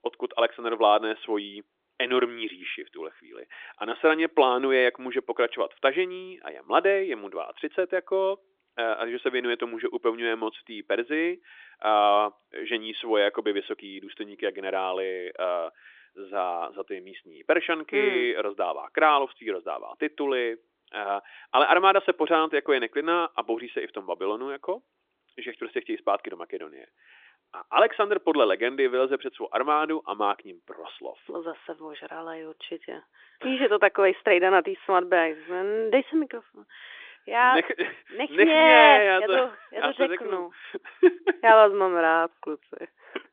odkud Alexander vládne svoji enormní říši v tuhle chvíli. A na straně plánuje, jak může pokračovat v tažení a je mladý, je mu 32 jako uh, a že se věnuje tomu, že upevňuje moc v té Perzi a uh, žení svoje vysoké vysoký důstojníky a generály uh, za, za ty místní Peršanky hmm. rozdává království, rozdává tituly. Uh, ale armáda se pořád jako je neklidná a bouří se i v tom babylonu, jako, že prostě chtějí zpátky do Makedonie. A Alexander podle legendy vyleze před svou armádu a má k ním proslov. No Zase je určitě. Víš, že to takový strejda na tý smatběk. Dej se mikrofon. Já, nech, nech mě, nech mě, já, já to já to, já to, já to řeknu. řeknu. Já vás mám rád, kluci,